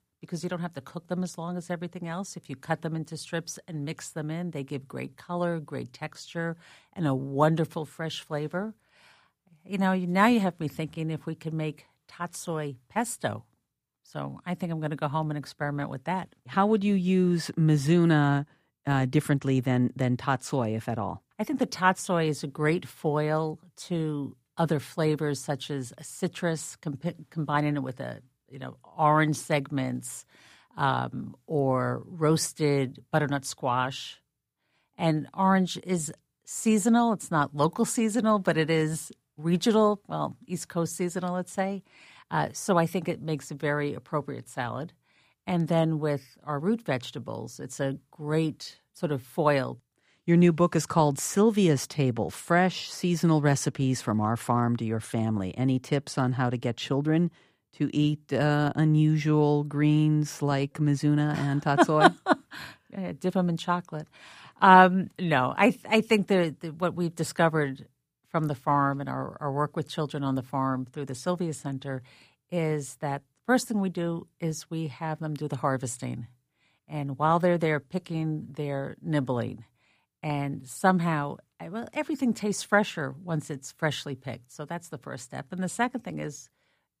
because you don't have to cook them as long as everything else. If you cut them into strips and mix them in, they give great color, great texture, and a wonderful fresh flavor. You know, now you have me thinking if we can make tatsoi pesto. So I think I'm going to go home and experiment with that. How would you use mizuna uh, differently than than tatsoi, if at all? I think the tatsoi is a great foil to other flavors, such as a citrus. Com- combining it with a you know orange segments um, or roasted butternut squash, and orange is seasonal. It's not local seasonal, but it is regional. Well, East Coast seasonal, let's say. Uh, so I think it makes a very appropriate salad, and then with our root vegetables, it's a great sort of foil. Your new book is called Sylvia's Table: Fresh Seasonal Recipes from Our Farm to Your Family. Any tips on how to get children to eat uh, unusual greens like mizuna and tatsoi? Dip them in chocolate. Um, no, I th- I think the, the what we've discovered from the farm and our, our work with children on the farm through the sylvia center is that the first thing we do is we have them do the harvesting and while they're there picking they're nibbling and somehow well, everything tastes fresher once it's freshly picked so that's the first step and the second thing is